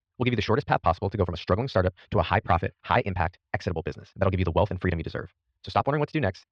We'll give you the shortest path possible to go from a struggling startup to a high-profit, high-impact exitable business that'll give you the wealth and freedom you deserve. So stop wondering what to do next